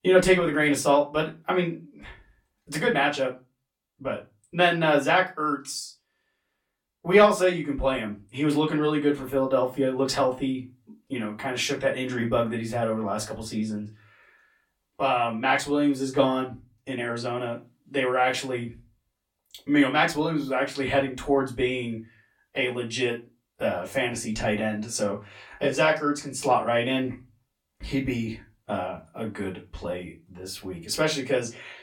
you know, take it with a grain of salt. But I mean, it's a good matchup. But and then uh, Zach Ertz, we all say you can play him. He was looking really good for Philadelphia. Looks healthy. You know, kind of shook that injury bug that he's had over the last couple seasons. Uh, Max Williams is gone in Arizona. They were actually, I mean, you know, Max Williams was actually heading towards being a legit. Uh, fantasy tight end. So if Zach Ertz can slot right in, he'd be uh, a good play this week, especially because